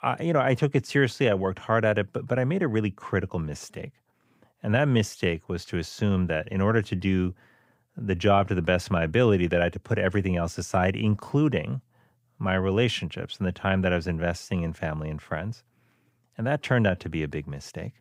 I, you know, I took it seriously. I worked hard at it, but but I made a really critical mistake, and that mistake was to assume that in order to do the job to the best of my ability, that I had to put everything else aside, including. My relationships and the time that I was investing in family and friends. And that turned out to be a big mistake